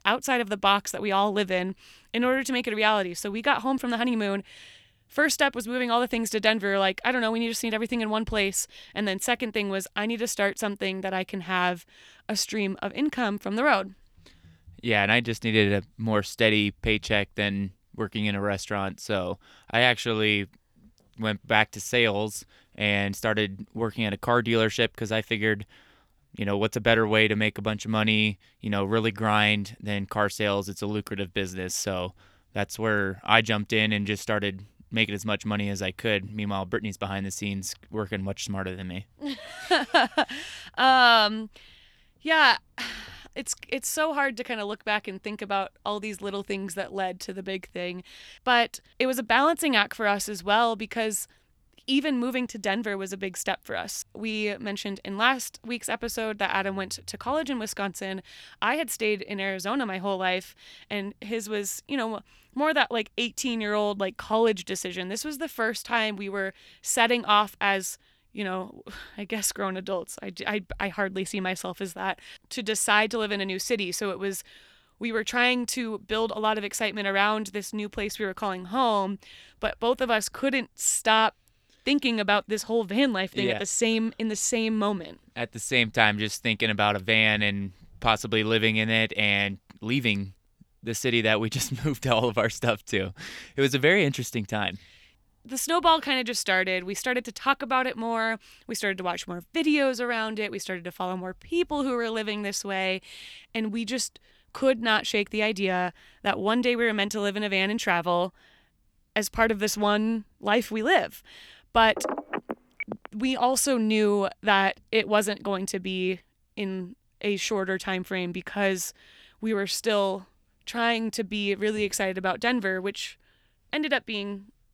outside of the box that we all live in, in order to make it a reality. So, we got home from the honeymoon. First step was moving all the things to Denver. Like, I don't know, we just need everything in one place. And then, second thing was, I need to start something that I can have a stream of income from the road. Yeah, and I just needed a more steady paycheck than working in a restaurant. So, I actually went back to sales and started working at a car dealership because I figured. You know what's a better way to make a bunch of money? You know, really grind than car sales. It's a lucrative business, so that's where I jumped in and just started making as much money as I could. Meanwhile, Brittany's behind the scenes working much smarter than me. um, yeah, it's it's so hard to kind of look back and think about all these little things that led to the big thing, but it was a balancing act for us as well because. Even moving to Denver was a big step for us. We mentioned in last week's episode that Adam went to college in Wisconsin. I had stayed in Arizona my whole life, and his was, you know, more that like 18 year old like college decision. This was the first time we were setting off as, you know, I guess grown adults. I, I, I hardly see myself as that to decide to live in a new city. So it was, we were trying to build a lot of excitement around this new place we were calling home, but both of us couldn't stop. Thinking about this whole van life thing yeah. at the same in the same moment. At the same time, just thinking about a van and possibly living in it and leaving the city that we just moved all of our stuff to. It was a very interesting time. The snowball kind of just started. We started to talk about it more. We started to watch more videos around it. We started to follow more people who were living this way. And we just could not shake the idea that one day we were meant to live in a van and travel as part of this one life we live but we also knew that it wasn't going to be in a shorter time frame because we were still trying to be really excited about Denver which ended up being